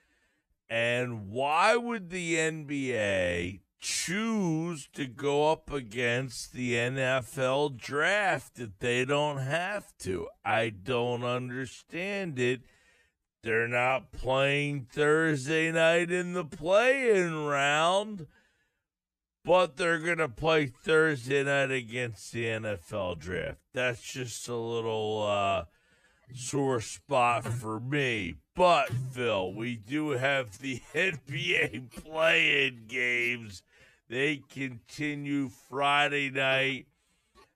And why would the NBA choose to go up against the NFL draft if they don't have to? I don't understand it. They're not playing Thursday night in the play in round, but they're going to play Thursday night against the NFL draft. That's just a little uh, sore spot for me. But, Phil, we do have the NBA play in games, they continue Friday night.